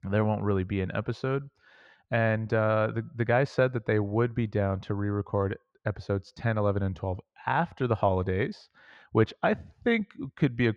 there won't really be an episode. And uh, the the guy said that they would be down to re-record episodes 10, 11, and 12 after the holidays, which I think could be a